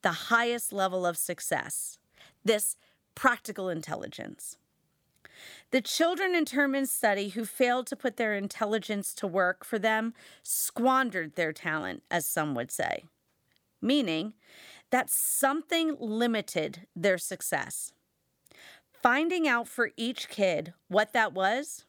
the highest level of success this practical intelligence the children in terman's study who failed to put their intelligence to work for them squandered their talent as some would say meaning that something limited their success finding out for each kid what that was